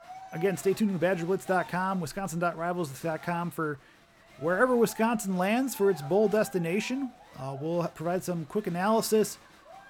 again stay tuned to badgerblitz.com wisconsin.rivals.com for wherever wisconsin lands for its bowl destination uh, we'll provide some quick analysis